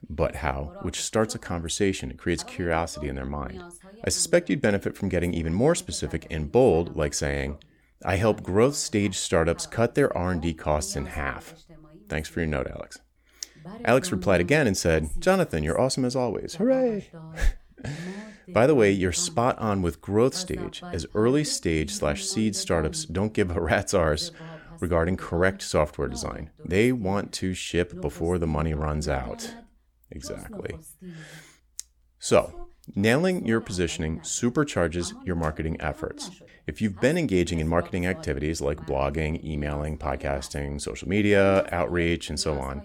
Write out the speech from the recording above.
but how, which starts a conversation it creates curiosity in their mind. I suspect you'd benefit from getting even more specific and bold like saying, I help growth stage startups cut their R&D costs in half. Thanks for your note, Alex. Alex replied again and said, "Jonathan, you're awesome as always. Hooray!" By the way, you're spot on with growth stage, as early stage slash seed startups don't give a rat's arse regarding correct software design. They want to ship before the money runs out. Exactly. So. Nailing your positioning supercharges your marketing efforts. If you've been engaging in marketing activities like blogging, emailing, podcasting, social media, outreach, and so on,